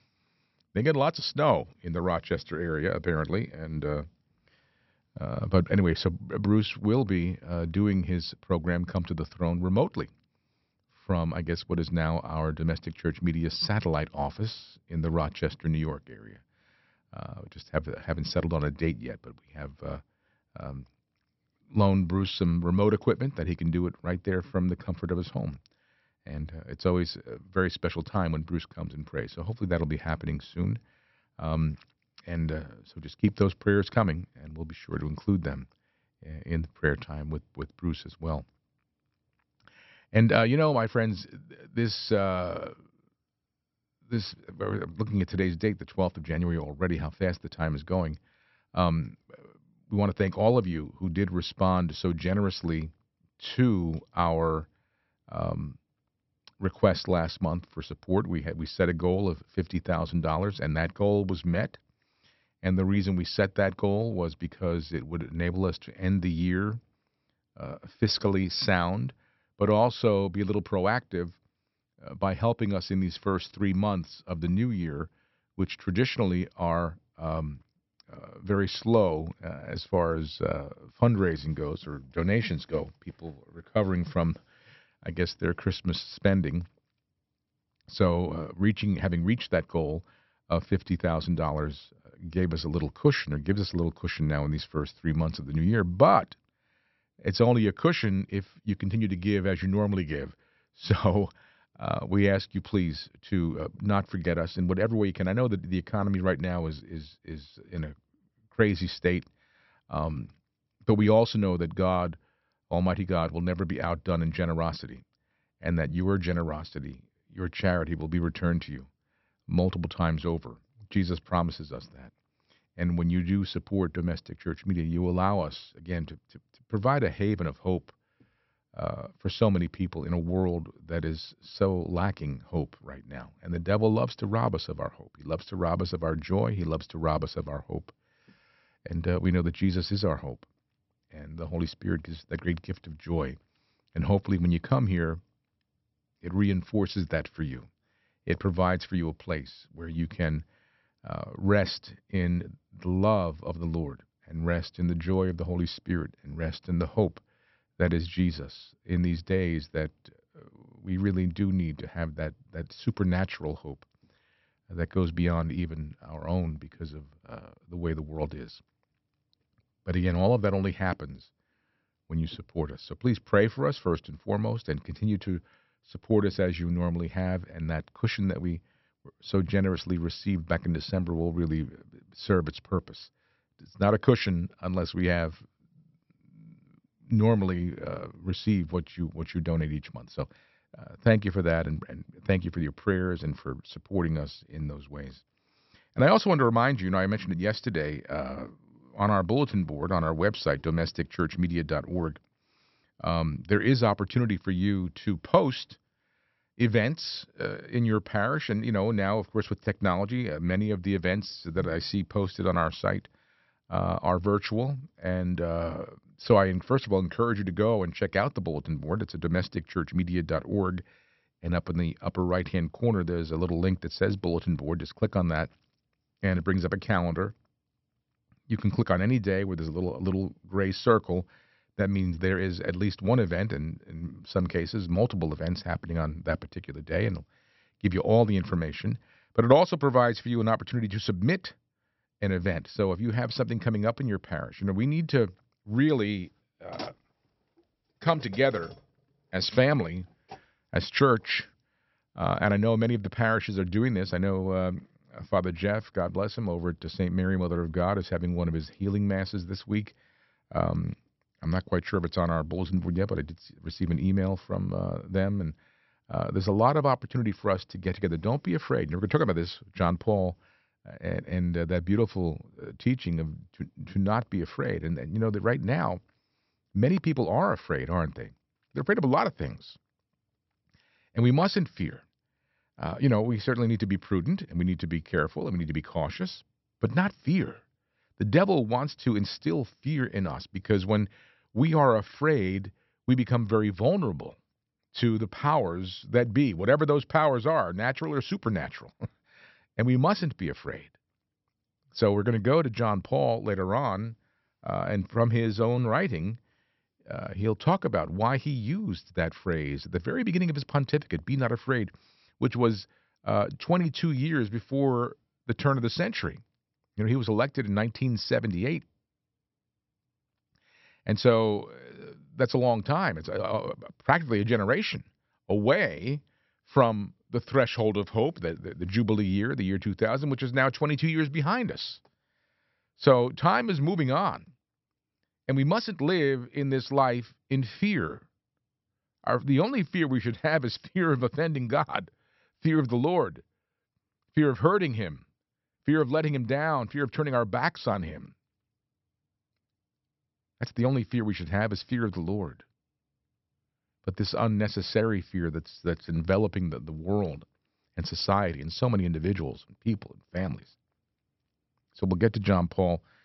They get lots of snow in the Rochester area, apparently. and uh, uh, But anyway, so Bruce will be uh, doing his program, Come to the Throne Remotely. From, I guess, what is now our domestic church media satellite office in the Rochester, New York area. Uh, we just have, haven't settled on a date yet, but we have uh, um, loaned Bruce some remote equipment that he can do it right there from the comfort of his home. And uh, it's always a very special time when Bruce comes and prays. So hopefully that'll be happening soon. Um, and uh, so just keep those prayers coming, and we'll be sure to include them in the prayer time with, with Bruce as well. And uh, you know, my friends, this uh, this looking at today's date, the twelfth of January, already how fast the time is going, um, we want to thank all of you who did respond so generously to our um, request last month for support. We had we set a goal of fifty thousand dollars, and that goal was met. And the reason we set that goal was because it would enable us to end the year uh, fiscally sound but also be a little proactive uh, by helping us in these first three months of the new year which traditionally are um, uh, very slow uh, as far as uh, fundraising goes or donations go people recovering from i guess their christmas spending so uh, reaching, having reached that goal of $50000 gave us a little cushion or gives us a little cushion now in these first three months of the new year but it's only a cushion if you continue to give as you normally give. So uh, we ask you, please, to uh, not forget us in whatever way you can. I know that the economy right now is, is, is in a crazy state. Um, but we also know that God, Almighty God, will never be outdone in generosity and that your generosity, your charity, will be returned to you multiple times over. Jesus promises us that. And when you do support domestic church media, you allow us, again, to, to, to provide a haven of hope uh, for so many people in a world that is so lacking hope right now. And the devil loves to rob us of our hope. He loves to rob us of our joy. He loves to rob us of our hope. And uh, we know that Jesus is our hope. And the Holy Spirit gives that great gift of joy. And hopefully, when you come here, it reinforces that for you. It provides for you a place where you can. Uh, rest in the love of the lord and rest in the joy of the holy spirit and rest in the hope that is jesus in these days that uh, we really do need to have that that supernatural hope that goes beyond even our own because of uh, the way the world is but again all of that only happens when you support us so please pray for us first and foremost and continue to support us as you normally have and that cushion that we so generously received back in december will really serve its purpose. it's not a cushion unless we have normally uh, receive what you what you donate each month. so uh, thank you for that and, and thank you for your prayers and for supporting us in those ways. and i also want to remind you, and i mentioned it yesterday uh, on our bulletin board, on our website, domesticchurchmedia.org, um, there is opportunity for you to post. Events uh, in your parish, and you know now, of course, with technology, uh, many of the events that I see posted on our site uh, are virtual. And uh, so, I first of all encourage you to go and check out the bulletin board. It's a domesticchurchmedia dot org, and up in the upper right hand corner, there's a little link that says bulletin board. Just click on that, and it brings up a calendar. You can click on any day where there's a little little gray circle. That means there is at least one event, and in some cases multiple events happening on that particular day, and it'll give you all the information, but it also provides for you an opportunity to submit an event. so if you have something coming up in your parish, you know we need to really uh, come together as family, as church, uh, and I know many of the parishes are doing this. I know uh, Father Jeff, God bless him, over to Saint Mary, Mother of God, is having one of his healing masses this week. Um, I'm not quite sure if it's on our bulletin board yet, but I did receive an email from uh, them, and uh, there's a lot of opportunity for us to get together. Don't be afraid. And we're going to talk about this, John Paul, uh, and uh, that beautiful uh, teaching of to, to not be afraid. And, and you know that right now, many people are afraid, aren't they? They're afraid of a lot of things, and we mustn't fear. Uh, you know, we certainly need to be prudent, and we need to be careful, and we need to be cautious, but not fear. The devil wants to instill fear in us because when we are afraid, we become very vulnerable to the powers that be, whatever those powers are, natural or supernatural. And we mustn't be afraid. So, we're going to go to John Paul later on, uh, and from his own writing, uh, he'll talk about why he used that phrase at the very beginning of his pontificate be not afraid, which was uh, 22 years before the turn of the century. You know, he was elected in 1978. And so uh, that's a long time. It's a, a, a practically a generation away from the threshold of hope, the, the, the Jubilee year, the year 2000, which is now 22 years behind us. So time is moving on. And we mustn't live in this life in fear. Our, the only fear we should have is fear of offending God, fear of the Lord, fear of hurting him, fear of letting him down, fear of turning our backs on him. That's the only fear we should have is fear of the Lord, but this unnecessary fear that's, that's enveloping the, the world and society and so many individuals and people and families. So we'll get to John Paul